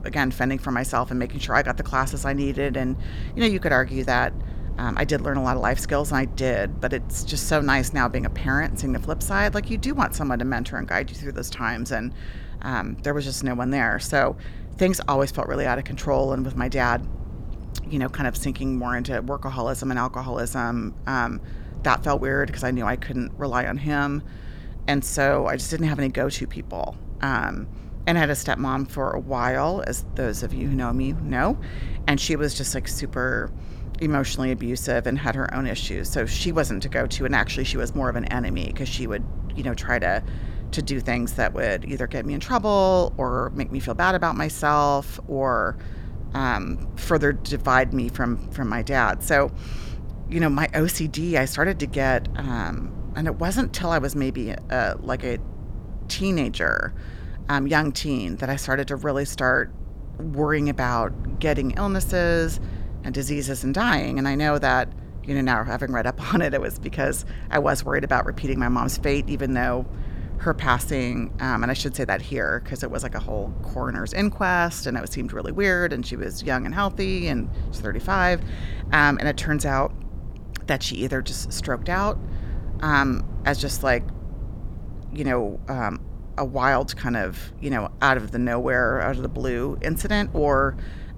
again, fending for myself, and making sure I got the classes I needed, and you know, you could argue that um, I did learn a lot of life skills, and I did, but it's just so nice now being a parent, and seeing the flip side. Like you do want someone to mentor and guide you through those times, and um, there was just no one there, so things always felt really out of control. And with my dad, you know, kind of sinking more into workaholism and alcoholism, um, that felt weird because I knew I couldn't rely on him and so i just didn't have any go-to people um, and i had a stepmom for a while as those of you who know me know and she was just like super emotionally abusive and had her own issues so she wasn't a go-to and actually she was more of an enemy because she would you know try to to do things that would either get me in trouble or make me feel bad about myself or um, further divide me from from my dad so you know my ocd i started to get um, and it wasn't till I was maybe a, like a teenager, um, young teen, that I started to really start worrying about getting illnesses and diseases and dying. And I know that you know now, having read up on it, it was because I was worried about repeating my mom's fate, even though her passing—and um, I should say that here because it was like a whole coroner's inquest—and it was, seemed really weird. And she was young and healthy, and she's thirty-five. Um, and it turns out that she either just stroked out um, as just like, you know, um, a wild kind of, you know, out of the nowhere, out of the blue incident. Or